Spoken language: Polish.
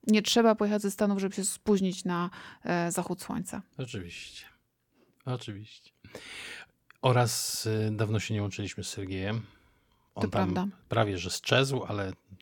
nie trzeba pojechać ze Stanów, żeby się spóźnić na zachód słońca. Oczywiście, oczywiście. Oraz dawno się nie łączyliśmy z Sergiem. To tam prawda. Prawie, że strzezł, ale